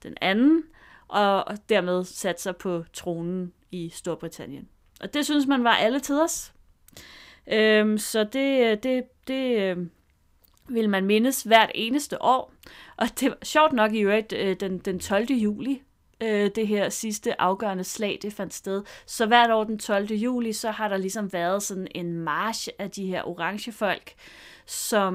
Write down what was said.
den anden og dermed satte sig på tronen i Storbritannien. Og det synes man var alle tider. Øh, så det, det, det øh, vil man mindes hvert eneste år. Og det var sjovt nok i øvrigt øh, den, den 12. juli, øh, det her sidste afgørende slag. det fandt sted. Så hvert år den 12. juli, så har der ligesom været sådan en march af de her orange folk